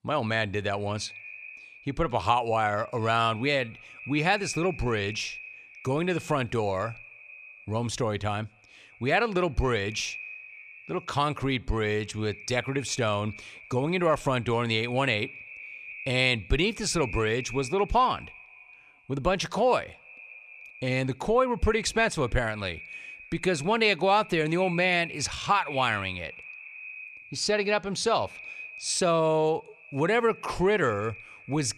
My old man did that once he put up a hot wire around we had we had this little bridge going to the front door rome story time we had a little bridge little concrete bridge with decorative stone going into our front door in the 818 and beneath this little bridge was a little pond with a bunch of koi and the koi were pretty expensive apparently because one day i go out there and the old man is hot wiring it he's setting it up himself so whatever critter was